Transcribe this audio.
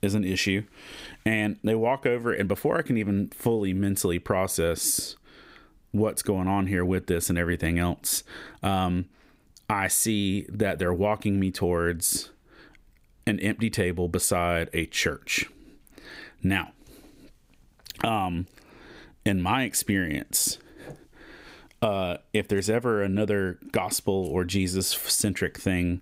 is an issue. And they walk over, and before I can even fully mentally process what's going on here with this and everything else, um, I see that they're walking me towards an empty table beside a church. Now, um, in my experience, uh, if there's ever another gospel or Jesus centric thing